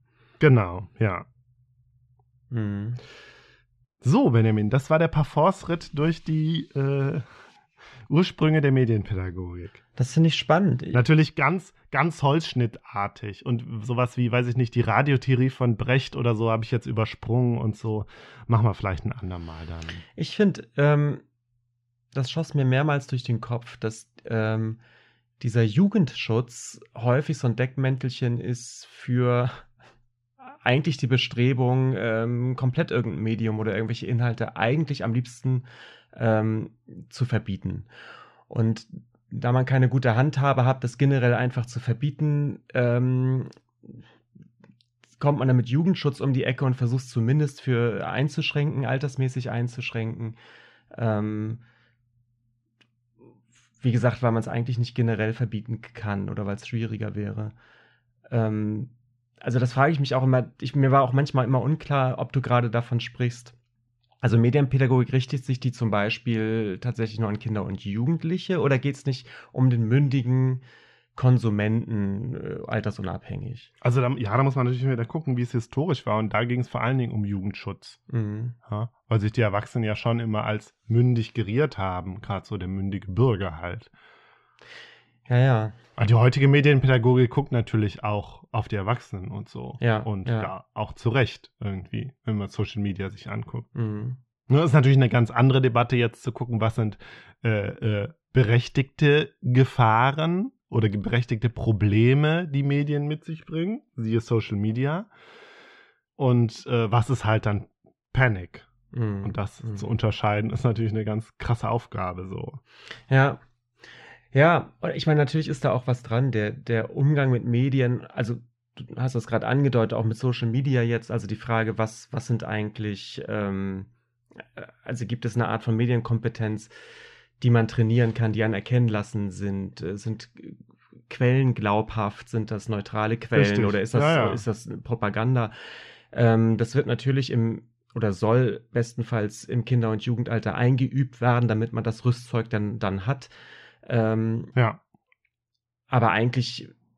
Genau, ja. Mm. So, Benjamin, das war der Parforse-Ritt durch die äh, Ursprünge der Medienpädagogik. Das finde ich spannend. Ich Natürlich ganz, ganz holzschnittartig und sowas wie, weiß ich nicht, die Radiotheorie von Brecht oder so habe ich jetzt übersprungen und so. Machen wir vielleicht ein andermal dann. Ich finde, ähm, das schoss mir mehrmals durch den Kopf, dass ähm, dieser Jugendschutz häufig so ein Deckmäntelchen ist für eigentlich die Bestrebung, komplett irgendein Medium oder irgendwelche Inhalte eigentlich am liebsten ähm, zu verbieten. Und da man keine gute Handhabe hat, das generell einfach zu verbieten, ähm, kommt man damit Jugendschutz um die Ecke und versucht zumindest für einzuschränken, altersmäßig einzuschränken. Ähm, wie gesagt, weil man es eigentlich nicht generell verbieten kann oder weil es schwieriger wäre. Ähm, also, das frage ich mich auch immer, ich, mir war auch manchmal immer unklar, ob du gerade davon sprichst. Also, Medienpädagogik richtet sich die zum Beispiel tatsächlich nur an Kinder und Jugendliche, oder geht es nicht um den mündigen Konsumenten, äh, altersunabhängig? Also da, ja, da muss man natürlich wieder gucken, wie es historisch war. Und da ging es vor allen Dingen um Jugendschutz. Mhm. Ja, weil sich die Erwachsenen ja schon immer als mündig geriert haben, gerade so der mündige Bürger halt. Ja, ja. Und die heutige Medienpädagogik guckt natürlich auch auf die Erwachsenen und so. Ja. Und ja da auch zu Recht irgendwie, wenn man Social Media sich anguckt. Nur mhm. ist natürlich eine ganz andere Debatte, jetzt zu gucken, was sind äh, äh, berechtigte Gefahren oder berechtigte Probleme, die Medien mit sich bringen. Siehe Social Media. Und äh, was ist halt dann Panik? Mhm. Und das mhm. zu unterscheiden ist natürlich eine ganz krasse Aufgabe. so. Ja. Ja, und ich meine, natürlich ist da auch was dran, der, der Umgang mit Medien, also du hast das gerade angedeutet, auch mit Social Media jetzt, also die Frage, was, was sind eigentlich, ähm, also gibt es eine Art von Medienkompetenz, die man trainieren kann, die an erkennen lassen sind? Sind Quellen glaubhaft, sind das neutrale Quellen Richtig. oder ist das, ja, ja. Ist das Propaganda? Ähm, das wird natürlich im oder soll bestenfalls im Kinder- und Jugendalter eingeübt werden, damit man das Rüstzeug dann dann hat. Ähm, ja. Aber eigentlich